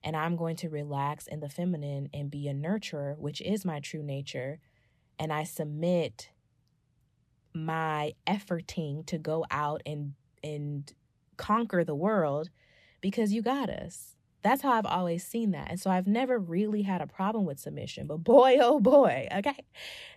and i'm going to relax in the feminine and be a nurturer which is my true nature and i submit my efforting to go out and, and conquer the world because you got us that's how i've always seen that and so i've never really had a problem with submission but boy oh boy okay